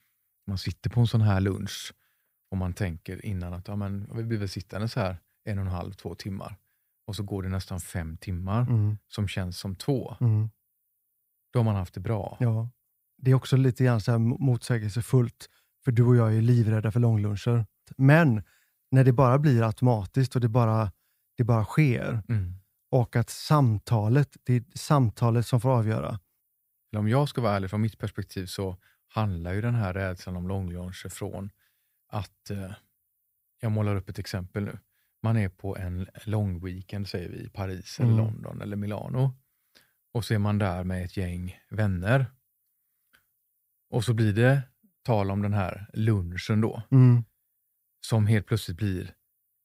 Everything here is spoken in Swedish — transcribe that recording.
man sitter på en sån här lunch och man tänker innan att vi behöver sitta så här en och en halv, två timmar och så går det nästan fem timmar mm. som känns som två. Mm. Då har man haft det bra. Ja, det är också lite grann så här motsägelsefullt, för du och jag är livrädda för långluncher. Men när det bara blir automatiskt och det bara, det bara sker mm. och att samtalet, det är samtalet som får avgöra. Om jag ska vara ärlig, från mitt perspektiv, så handlar ju den här rädslan om långluncher från att, jag målar upp ett exempel nu, man är på en långweekend i Paris, mm. eller London eller Milano. Och ser man där med ett gäng vänner. Och så blir det tal om den här lunchen då. Mm. Som helt plötsligt blir